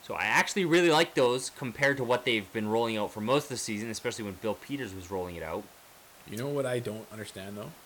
So I actually really like those compared to what they've been rolling out for most of the season, especially when Bill Peters was rolling it out. You know what I don't understand though,